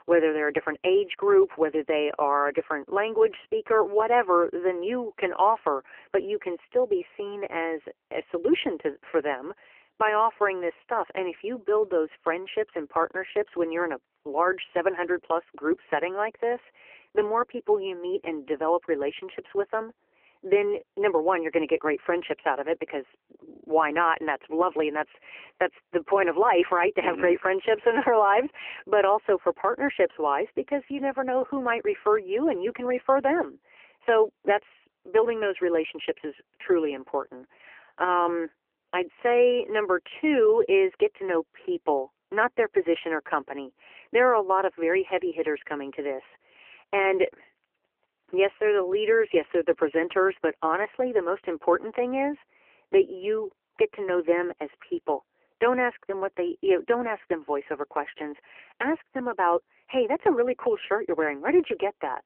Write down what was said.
whether they're a different age group whether they are a different language speaker whatever then you can offer but you can still be seen as a solution to, for them by offering this stuff and if you build those friendships and partnerships when you're in a large 700 plus group setting like this the more people you meet and develop relationships with them then number one, you're going to get great friendships out of it because why not? And that's lovely, and that's that's the point of life, right? To have mm-hmm. great friendships in our lives, but also for partnerships wise, because you never know who might refer you, and you can refer them. So that's building those relationships is truly important. Um, I'd say number two is get to know people, not their position or company. There are a lot of very heavy hitters coming to this, and yes they're the leaders yes they're the presenters but honestly the most important thing is that you get to know them as people don't ask them what they you know don't ask them voiceover questions ask them about hey that's a really cool shirt you're wearing where did you get that